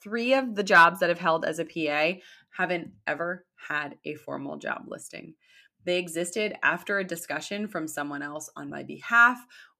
of the jobs that I've held as a PA haven't ever had a formal job listing. They existed after a discussion from someone else on my behalf